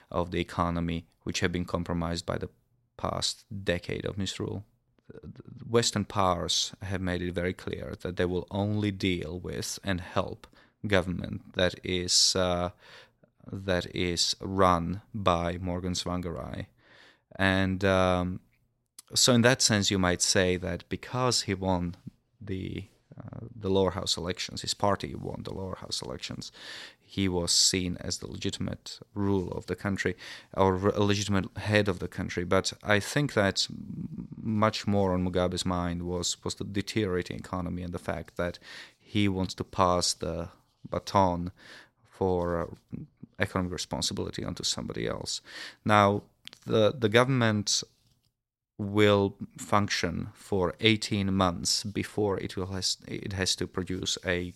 of the economy which have been compromised by the past decade of misrule. Western powers have made it very clear that they will only deal with and help government that is uh, that is run by Morgan Swangerai, and um, so in that sense you might say that because he won the. Uh, the lower house elections his party won the lower house elections he was seen as the legitimate ruler of the country or a legitimate head of the country but i think that much more on mugabe's mind was, was the deteriorating economy and the fact that he wants to pass the baton for economic responsibility onto somebody else now the, the government Will function for 18 months before it will has, it has to produce a